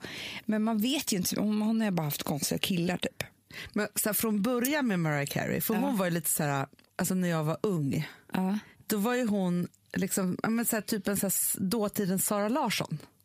men man vet ju inte. hon har bara haft konstiga killar. typ. Men, så här, från början med Mariah Carey... För hon ja. var ju lite ju Alltså, när jag var ung uh-huh. då var ju hon liksom, ja, men, såhär, typ dåtidens Sara Larsson.